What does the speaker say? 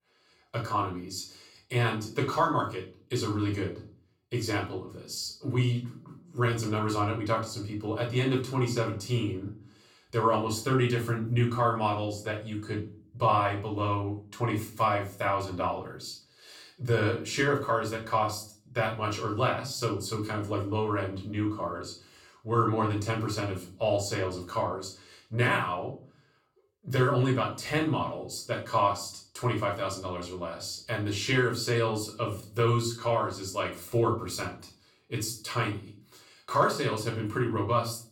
economies and the car market is a really good example of this we ran some numbers on it we talked to some people at the end of 2017 there were almost 30 different new car models that you could buy below $25,000 the share of cars that cost that much or less so so kind of like lower end new cars were more than 10% of all sales of cars now there are only about 10 models that cost $25,000 or less. And the share of sales of those cars is like 4%. It's tiny. Car sales have been pretty robust